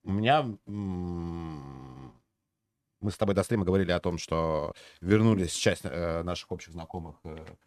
меня мы с тобой до стрима говорили о том, что вернулись часть наших общих знакомых